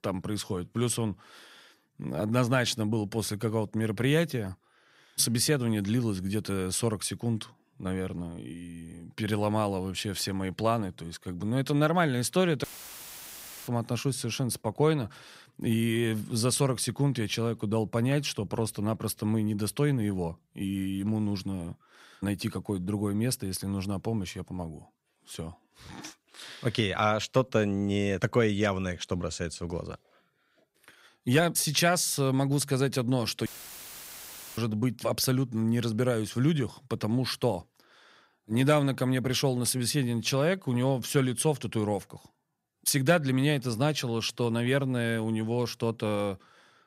там происходит. Плюс он однозначно был после какого-то мероприятия. Собеседование длилось где-то 40 секунд, наверное, и переломало вообще все мои планы. То есть, как бы, ну, это нормальная история, такое этому отношусь совершенно спокойно. И за 40 секунд я человеку дал понять, что просто-напросто мы недостойны его, и ему нужно найти какое-то другое место, если нужна помощь, я помогу. Все. Окей, okay, а что-то не такое явное, что бросается в глаза? Я сейчас могу сказать одно, что может быть, абсолютно не разбираюсь в людях, потому что недавно ко мне пришел на собеседование человек, у него все лицо в татуировках. Всегда для меня это значило, что, наверное, у него что-то